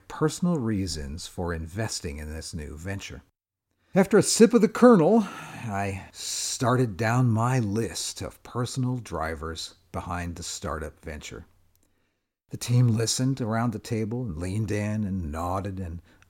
personal reasons for investing in this new venture. After a sip of the kernel, I started down my list of personal drivers behind the startup venture. The team listened around the table and leaned in and nodded and